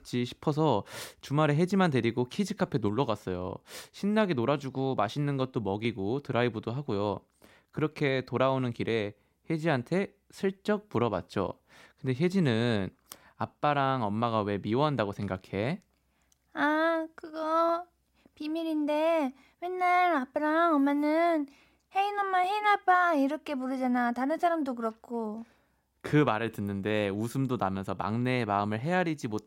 싶어서 주말에 혜지만 데리고 키즈 카페 놀러 갔어요 신나게 놀아주고 맛있는 것도 먹이고 드라이브도 하고요 그렇게 돌아오는 길에 혜지한테 슬쩍 물어봤죠 근데 혜지는 아빠랑 엄마가 왜 미워한다고 생각해 아 그거 비밀인데 맨날 아빠랑 엄마는 혜인 엄마 혜인 아빠 이렇게 부르잖아 다른 사람도 그렇고 그 말을 듣는데 웃음도 나면서 막내의 마음을 헤아리지